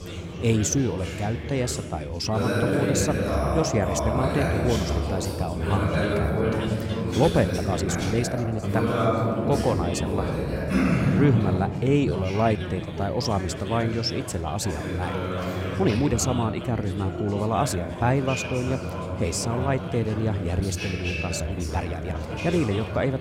Ei syy ole käyttäjässä tai osaamattomuudessa, jos järjestelmä on tehty huonosti tai sitä on hankala käyttää. Lopettakaa siis yleistäminen, että kokonaisella Ryhmällä ei ole laitteita tai osaamista vain, jos itsellä asia on näin. Monien muiden samaan ikäryhmään kuuluvalla asia on päinvastoin, ja heissä on laitteiden ja järjestelmien kanssa hyvin pärjääviä. Ja niille, jotka